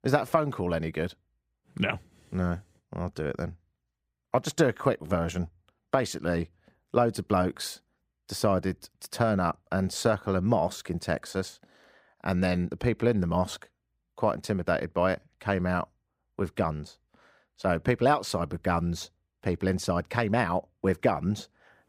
Is that phone call any good? No. No. Well, I'll do it then. I'll just do a quick version. Basically,. Loads of blokes decided to turn up and circle a mosque in Texas, and then the people in the mosque, quite intimidated by it, came out with guns. So people outside with guns, people inside came out with guns,